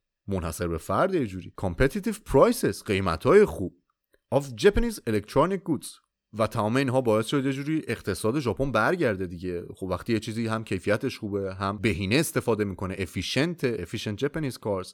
منحصر به فردی یه جوری prices، پرایسز قیمتای خوب of Japanese Electronic Goods و تمام اینها باعث شد جوری اقتصاد ژاپن برگرده دیگه خب وقتی یه چیزی هم کیفیتش خوبه هم بهینه استفاده میکنه افیشنته. افیشنت افیشنت جاپانیز کارز